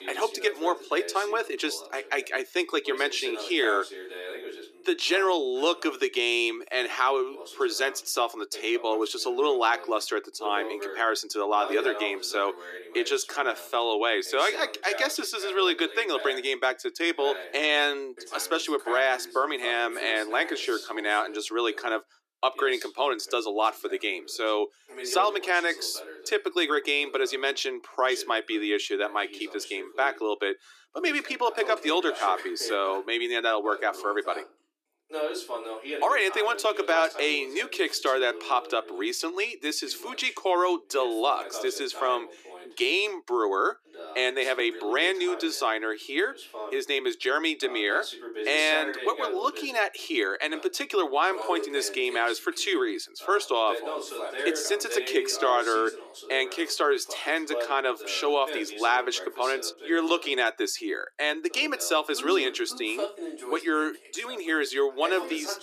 I'd hope to get more playtime with. It just I, I I think like you're mentioning here, the general look of the game and how it presents itself on the table was just a little lackluster at the time in comparison to a lot of the other games. So. It just kind of fell away. So, I, I, I guess this is a really good thing. It'll bring the game back to the table. And especially with brass, Birmingham, and Lancashire coming out and just really kind of upgrading components does a lot for the game. So, solid mechanics, typically a great game. But as you mentioned, price might be the issue that might keep this game back a little bit. But maybe people will pick up the older copies. So, maybe in the end, that'll work out for everybody. All right, Anthony, they want to talk about a new Kickstarter that popped up recently. This is Fujikoro Deluxe. This is from. Game Brewer, and they have a brand new designer here. His name is Jeremy Demir. And what we're looking at here, and in particular, why I'm pointing this game out, is for two reasons. First off, it's since it's a Kickstarter and Kickstarters tend to kind of show off these lavish components, you're looking at this here. And the game itself is really interesting. What you're doing here is you're one of these